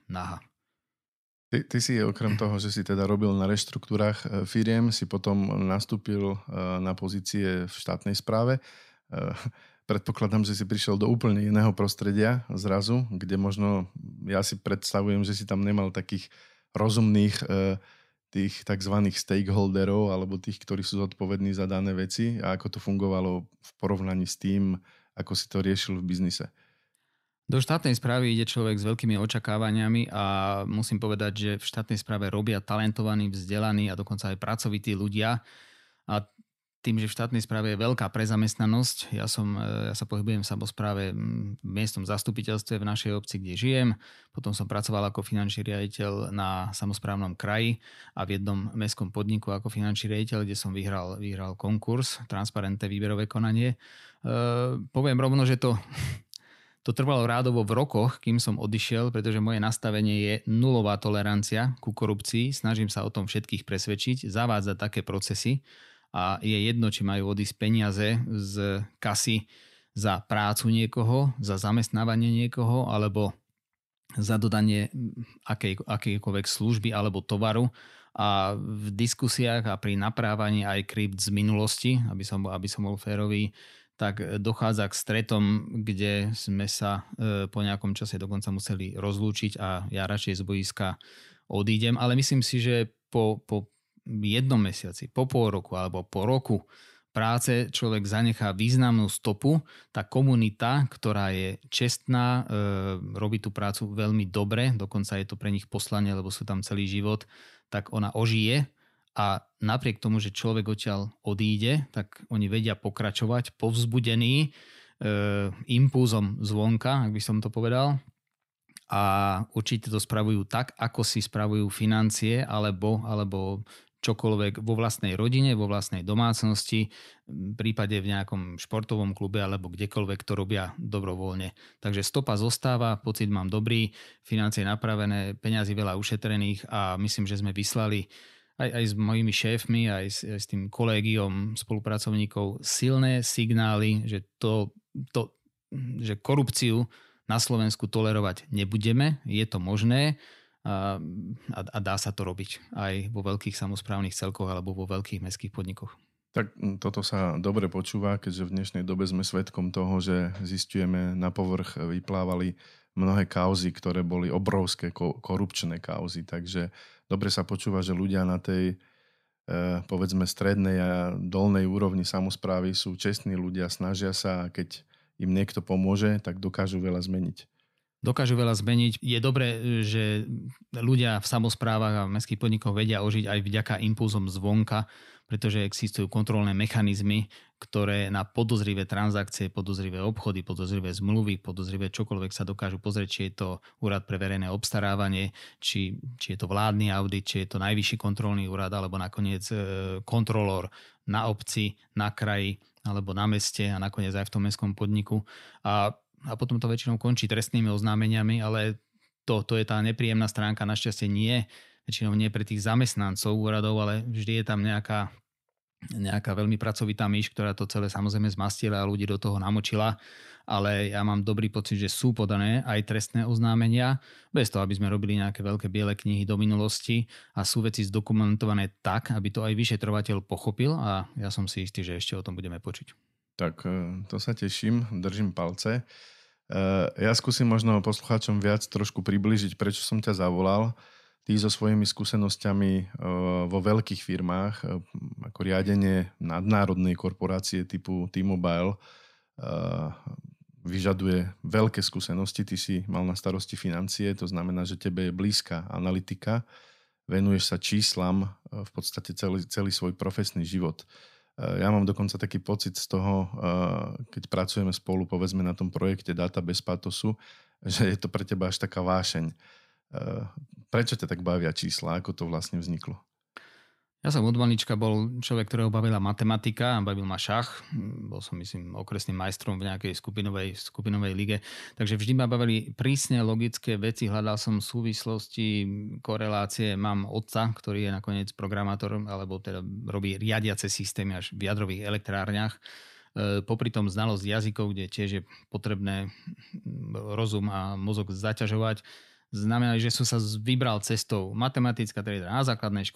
naha. Ty, ty si okrem toho, že si teda robil na reštruktúrach firiem, si potom nastúpil na pozície v štátnej správe. Predpokladám, že si prišiel do úplne iného prostredia zrazu, kde možno, ja si predstavujem, že si tam nemal takých rozumných tých tzv. stakeholderov, alebo tých, ktorí sú zodpovední za dané veci a ako to fungovalo v porovnaní s tým, ako si to riešil v biznise. Do štátnej správy ide človek s veľkými očakávaniami a musím povedať, že v štátnej správe robia talentovaní, vzdelaní a dokonca aj pracovití ľudia. A tým, že v štátnej správe je veľká prezamestnanosť, ja som ja sa pohybujem v samozpráve, v miestnom zastupiteľstve v našej obci, kde žijem, potom som pracoval ako finančný riaditeľ na samozprávnom kraji a v jednom mestskom podniku ako finančný riaditeľ, kde som vyhral, vyhral konkurs, transparentné výberové konanie. Poviem rovno, že to... To trvalo rádovo v rokoch, kým som odišiel, pretože moje nastavenie je nulová tolerancia ku korupcii. Snažím sa o tom všetkých presvedčiť, zavádzať také procesy a je jedno, či majú odísť peniaze z kasy za prácu niekoho, za zamestnávanie niekoho alebo za dodanie akej, služby alebo tovaru a v diskusiách a pri naprávaní aj krypt z minulosti, aby som, aby som bol férový, tak dochádza k stretom, kde sme sa e, po nejakom čase dokonca museli rozlúčiť a ja radšej z bojiska odídem. Ale myslím si, že po, po jednom mesiaci, po pol roku alebo po roku práce človek zanechá významnú stopu, tá komunita, ktorá je čestná, e, robí tú prácu veľmi dobre, dokonca je to pre nich poslanie, lebo sú tam celý život, tak ona ožije. A napriek tomu, že človek odtiaľ odíde, tak oni vedia pokračovať povzbudení e, impulzom zvonka, ak by som to povedal. A určite to spravujú tak, ako si spravujú financie alebo, alebo čokoľvek vo vlastnej rodine, vo vlastnej domácnosti, v prípade v nejakom športovom klube alebo kdekoľvek to robia dobrovoľne. Takže stopa zostáva, pocit mám dobrý, financie napravené, peniazy veľa ušetrených a myslím, že sme vyslali... Aj, aj s mojimi šéfmi, aj, aj s tým kolegiom, spolupracovníkov, silné signály, že, to, to, že korupciu na Slovensku tolerovať nebudeme, je to možné a, a dá sa to robiť aj vo veľkých samozprávnych celkoch alebo vo veľkých mestských podnikoch. Tak toto sa dobre počúva, keďže v dnešnej dobe sme svedkom toho, že zistujeme, na povrch vyplávali mnohé kauzy, ktoré boli obrovské, korupčné kauzy. Takže dobre sa počúva, že ľudia na tej povedzme strednej a dolnej úrovni samozprávy sú čestní ľudia, snažia sa a keď im niekto pomôže, tak dokážu veľa zmeniť dokážu veľa zmeniť. Je dobré, že ľudia v samozprávach a v mestských podnikoch vedia ožiť aj vďaka impulzom zvonka, pretože existujú kontrolné mechanizmy, ktoré na podozrivé transakcie, podozrivé obchody, podozrivé zmluvy, podozrivé čokoľvek sa dokážu pozrieť, či je to úrad pre verejné obstarávanie, či, či, je to vládny audit, či je to najvyšší kontrolný úrad, alebo nakoniec kontrolór kontrolor na obci, na kraji, alebo na meste a nakoniec aj v tom mestskom podniku. A a potom to väčšinou končí trestnými oznámeniami, ale to, to je tá nepríjemná stránka. Našťastie nie, väčšinou nie pre tých zamestnancov úradov, ale vždy je tam nejaká, nejaká veľmi pracovitá myš, ktorá to celé samozrejme zmastila a ľudí do toho namočila. Ale ja mám dobrý pocit, že sú podané aj trestné oznámenia, bez toho, aby sme robili nejaké veľké biele knihy do minulosti a sú veci zdokumentované tak, aby to aj vyšetrovateľ pochopil a ja som si istý, že ešte o tom budeme počuť. Tak to sa teším, držím palce. Ja skúsim možno poslucháčom viac trošku približiť, prečo som ťa zavolal. Ty so svojimi skúsenosťami vo veľkých firmách, ako riadenie nadnárodnej korporácie typu T-Mobile, vyžaduje veľké skúsenosti. Ty si mal na starosti financie, to znamená, že tebe je blízka analytika. Venuješ sa číslam v podstate celý, celý svoj profesný život. Ja mám dokonca taký pocit z toho, keď pracujeme spolu, povedzme, na tom projekte Data bez patosu, že je to pre teba až taká vášeň. Prečo ťa tak bavia čísla? Ako to vlastne vzniklo? Ja som od malička bol človek, ktorého bavila matematika a bavil ma šach. Bol som, myslím, okresným majstrom v nejakej skupinovej, skupinovej lige. Takže vždy ma bavili prísne logické veci, hľadal som súvislosti, korelácie. Mám otca, ktorý je nakoniec programátor alebo teda robí riadiace systémy až v jadrových elektrárniach. Popri tom znalosť jazykov, kde tiež je potrebné rozum a mozog zaťažovať. Znamená, že som sa vybral cestou matematická, tedy na základnej